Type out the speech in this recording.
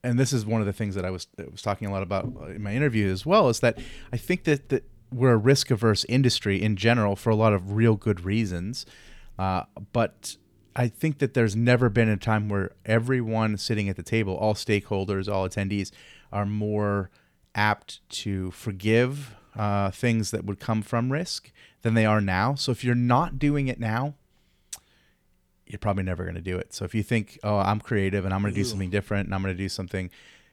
and this is one of the things that i was I was talking a lot about in my interview as well is that i think that, that we're a risk averse industry in general for a lot of real good reasons uh, but I think that there's never been a time where everyone sitting at the table, all stakeholders, all attendees, are more apt to forgive uh things that would come from risk than they are now. So if you're not doing it now, you're probably never gonna do it. So if you think, Oh, I'm creative and I'm gonna do something different and I'm gonna do something,